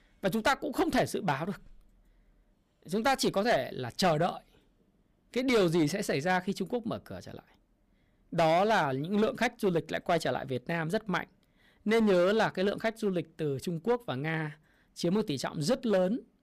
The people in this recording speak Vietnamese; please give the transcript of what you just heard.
và chúng ta cũng không thể dự báo được Chúng ta chỉ có thể là chờ đợi cái điều gì sẽ xảy ra khi Trung Quốc mở cửa trở lại. Đó là những lượng khách du lịch lại quay trở lại Việt Nam rất mạnh. Nên nhớ là cái lượng khách du lịch từ Trung Quốc và Nga chiếm một tỷ trọng rất lớn